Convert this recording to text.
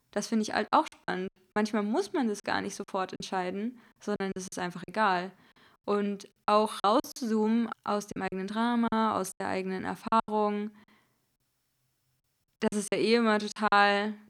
das finde ich halt auch spannend. Manchmal muss man das gar nicht sofort entscheiden, sondern es ist einfach egal. Und auch rauszuzoomen aus dem eigenen Drama, aus der eigenen Erfahrung, das ist ja eh immer total